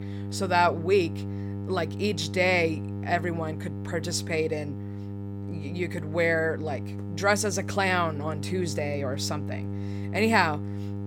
so that week like each day everyone could participate in you could wear like dress as a clown on tuesday or something anyhow